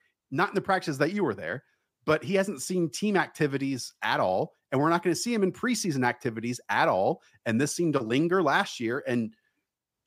not in the practices that you were there, but he hasn't seen team activities at all, and we're not going to see him in preseason activities at all. And this seemed to linger last year, and.